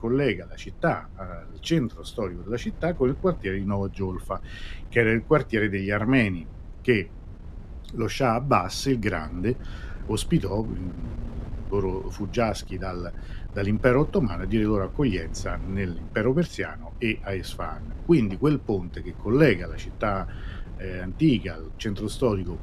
la città, il centro storico della città, con il quartiere di Nova Giolfa, che era il quartiere degli armeni che lo Shah Abbas il Grande ospitò, i loro fuggiaschi dal, dall'impero ottomano, e di loro accoglienza nell'impero persiano e a Esfan. Quindi quel ponte che collega la città. Eh, antica, il centro storico